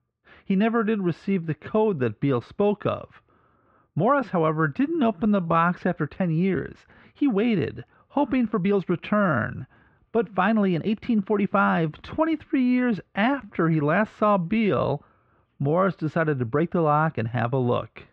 He never did receive the code that Beale spoke of. Morris, however, didn't open the box after ten years. He waited, hoping for Beale's return. But finally, in eighteen forty five, twenty three years after he last saw Beale, Morris decided to break the lock and have a look.